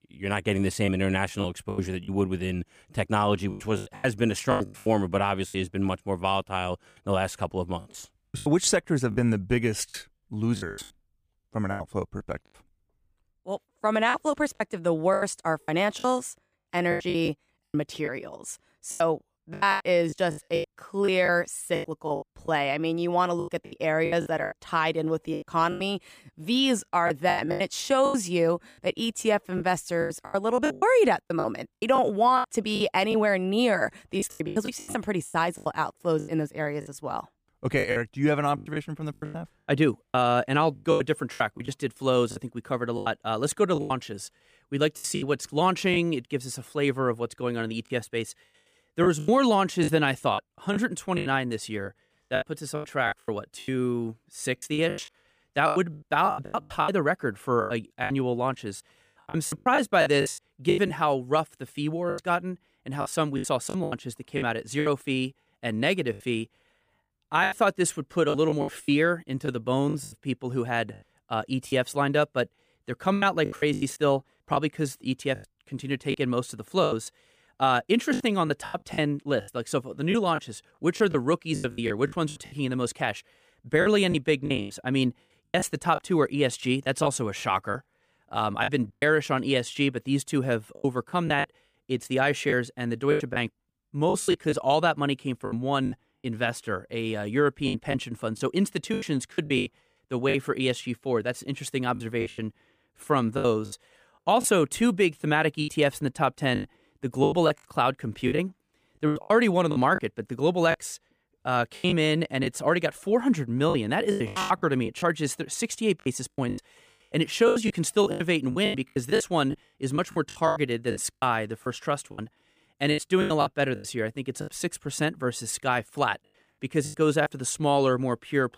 you're not getting the same international exposure that you would within technology, which was has been a strong performer, but obviously has been much more volatile in the last couple of months. So, which sectors have been the biggest losers from an outflow perspective? Well, from an outflow perspective, the worst are financials, energy, and materials. So. That is just a clear cyclical play. I mean, you want to look at the areas that are tied in with the economy. These are them. And it shows you that ETF investors are a little bit worried at the moment. They don't want to be anywhere near these three because we've seen some pretty sizable outflows in those areas as well. Okay, Eric, do you have an observation from the first half? I do. Uh, and I'll go a different track. We just did flows, I think we covered a lot. Uh, let's go to launches. We'd like to see what's launching, it gives us a flavor of what's going on in the ETF space there was more launches than i thought 129 this year that puts us on track for what 260-ish that would about tie the record for annual launches i'm surprised by this given how rough the fee war has gotten and how some we saw some launches that came out at zero fee and negative fee i thought this would put a little more fear into the bones of people who had uh, etfs lined up but they're coming out like crazy still probably because etfs continue to take in most of the flows uh, interesting on the top 10 list, like so for the new launches, which are the rookies of the year? Which ones are taking in the most cash? Barely any big names. I mean, yes, the top two are ESG. That's also a shocker. Um, I've been bearish on ESG, but these two have overcome that. It's the iShares and the Deutsche Bank, mostly because all that money came from one investor, a uh, European pension fund. So institutions could be the way for ESG forward. That's an interesting observation from those. Also, two big thematic ETFs in the top 10. The Global X Cloud Computing. There was already one on the market, but the Global X uh, came in and it's already got 400 million. That is a wow. shocker to me. It charges 68 basis points and it shows you can still innovate and win because this one is much more targeted than Sky, the first trust one. And it's doing a lot better this year. I think it's up 6% versus Sky Flat because it goes after the smaller, more pure